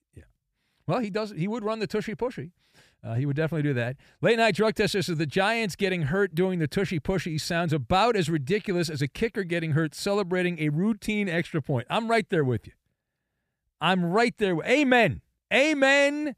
Yeah. Well, he does. He would run the tushy pushy. Uh, he would definitely do that. Late night drug testers says the Giants getting hurt doing the tushy pushy sounds about as ridiculous as a kicker getting hurt celebrating a routine extra point. I'm right there with you. I'm right there. Amen. Amen.